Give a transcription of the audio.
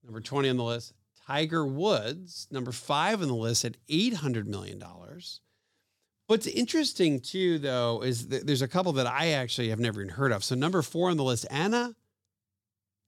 Number twenty on the list, Tiger Woods. Number five on the list at eight hundred million dollars. What's interesting too, though, is that there's a couple that I actually have never even heard of. So number four on the list, Anna.